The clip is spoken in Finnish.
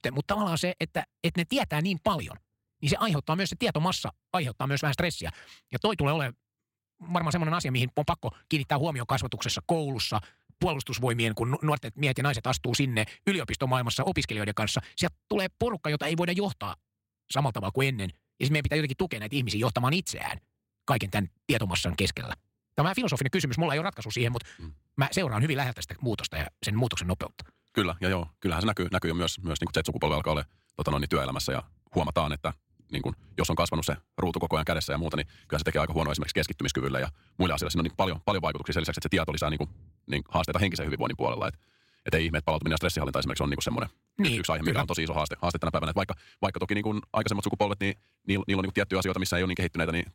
Mutta tavallaan se, että, että, ne tietää niin paljon, niin se aiheuttaa myös se tietomassa, aiheuttaa myös vähän stressiä. Ja toi tulee ole varmaan semmoinen asia, mihin on pakko kiinnittää huomio kasvatuksessa, koulussa, puolustusvoimien, kun nuorten miehet ja naiset astuu sinne yliopistomaailmassa opiskelijoiden kanssa, sieltä tulee porukka, jota ei voida johtaa samalla tavalla kuin ennen. Ja sitten meidän pitää jotenkin tukea näitä ihmisiä johtamaan itseään kaiken tämän tietomassan keskellä. Tämä on vähän filosofinen kysymys. Mulla ei ole ratkaisu siihen, mutta mm. mä seuraan hyvin läheltä sitä muutosta ja sen muutoksen nopeutta. Kyllä, ja joo kyllähän se näkyy, näkyy jo myös, myös niin kuin z alkaa olla tota niin työelämässä ja huomataan, että niin kuin, jos on kasvanut se ruutu koko ajan kädessä ja muuta, niin kyllä se tekee aika huonoa esimerkiksi keskittymiskyvylle ja muille asioille. Siinä on niin paljon, paljon vaikutuksia sen lisäksi, että se tieto lisää niin, kuin, niin haasteita henkisen hyvinvoinnin puolella. Et, et ei ihme, että palautuminen ja stressihallinta esimerkiksi on niin kuin semmoinen, niin, yksi aihe, kyllä. mikä on tosi iso haaste, haaste tänä päivänä, että vaikka, vaikka toki niin kuin aikaisemmat sukupolvet, niin niillä, niillä on niin tiettyjä asioita, missä ei ole niin kehittyneitä, niin